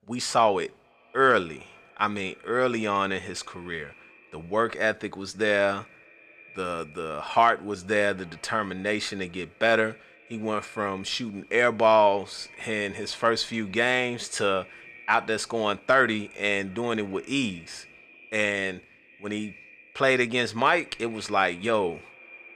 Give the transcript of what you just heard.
saw it early. I mean, early on in his career, the work ethic was there, the the heart was there, the determination to get better. He went from shooting air balls in his first few games to out there scoring thirty and doing it with ease. And when he played against Mike, it was like, yo.